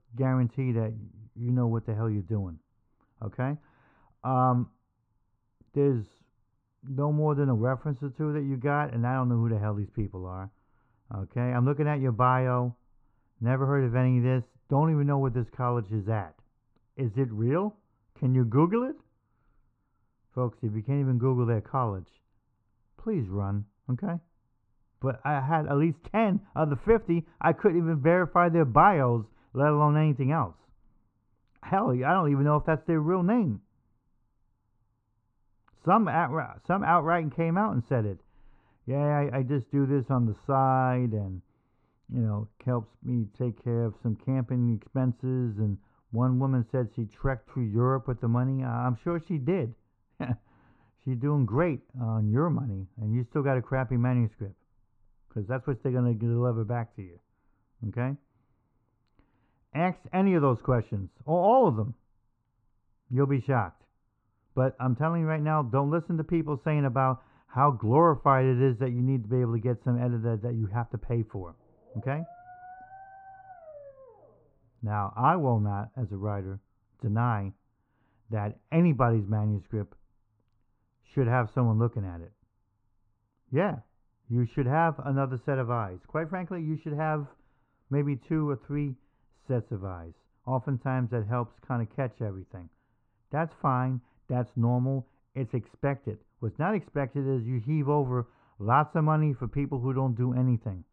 guarantee that you know what the hell you're doing. Okay? Um, there's no more than a reference or two that you got, and I don't know who the hell these people are. Okay? I'm looking at your bio. Never heard of any of this. Don't even know what this college is at. Is it real? Can you Google it? Folks, if you can't even Google their college, please run. Okay, but I had at least ten of the fifty. I couldn't even verify their bios, let alone anything else. Hell, I don't even know if that's their real name. Some outright, some outright came out and said it. Yeah, I, I just do this on the side, and you know, helps me take care of some camping expenses. And one woman said she trekked through Europe with the money. I'm sure she did. She's doing great on your money, and you still got a crappy manuscript because that's what they're going to deliver back to you. Okay? Ask any of those questions or all of them. You'll be shocked. But I'm telling you right now, don't listen to people saying about how glorified it is that you need to be able to get some edited that you have to pay for. Okay? Now, I will not, as a writer, deny that anybody's manuscript. Should have someone looking at it. Yeah, you should have another set of eyes. Quite frankly, you should have maybe two or three sets of eyes. Oftentimes, that helps kind of catch everything. That's fine. That's normal. It's expected. What's not expected is you heave over lots of money for people who don't do anything,